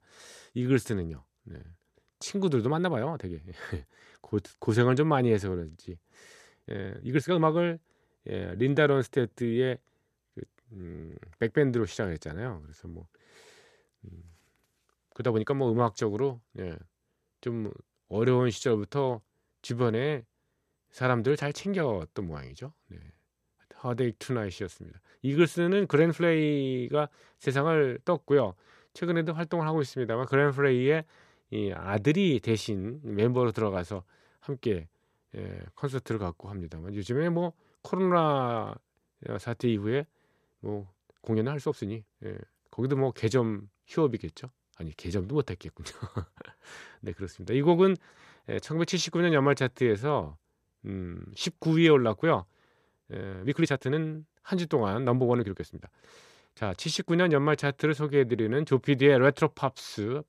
이글스는요, 예, 친구들도 만나봐요. 되게 예, 고, 고생을 좀 많이 해서 그런지 예, 이글스가 음악을 예, 린다론 스테트의 그, 음, 백밴드로 시작했잖아요. 그래서 뭐 음, 그러다 보니까 뭐 음악적으로 예, 좀 어려운 시절부터 주변에 사람들 잘 챙겨 왔던 모양이죠. 네. 하데이투나이었습니다 이글 쓰는 그랜플레이가 세상을 떴고요. 최근에도 활동을 하고 있습니다만, 그랜플레이의 이 아들이 대신 멤버로 들어가서 함께 예, 콘서트를 갖고 합니다만, 요즘에 뭐 코로나 사태 이후에 뭐 공연을 할수 없으니 예, 거기도 뭐 개점 휴업이겠죠. 아니 개점도 못했겠군요. 네 그렇습니다. 이 곡은 예, 1979년 연말 차트에서 음, 19위에 올랐고요 에, 위클리 차트는 한주 동안 넘버원을 기록했습니다 자, 79년 연말 차트를 소개해드리는 조피디의 레트로 팝스